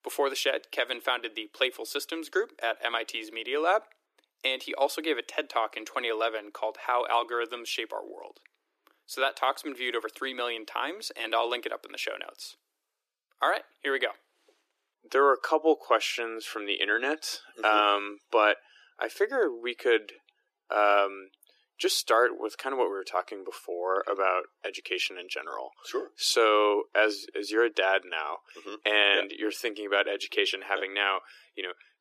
Before the shed, Kevin founded the Playful Systems Group at MIT's Media Lab, and he also gave a TED Talk in 2011 called "How Algorithms Shape Our World." So that talk's been viewed over three million times, and I'll link it up in the show notes. All right, here we go. There are a couple questions from the internet, mm-hmm. um, but I figure we could. Um, just start with kind of what we were talking before about education in general. Sure. So as as you're a dad now mm-hmm. and yeah. you're thinking about education having yeah. now, you know,